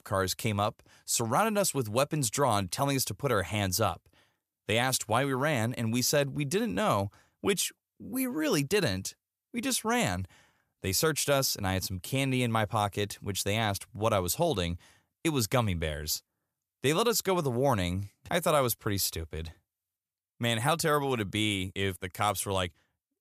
cars came up, surrounded us with weapons drawn, telling us to put our hands up. They asked why we ran, and we said we didn't know, which we really didn't. We just ran. They searched us, and I had some candy in my pocket, which they asked what I was holding. It was gummy bears. They let us go with a warning. I thought I was pretty stupid. Man, how terrible would it be if the cops were like,